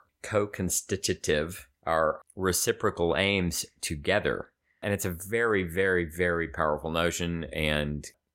co constitutive, our reciprocal aims together. And it's a very, very, very powerful notion and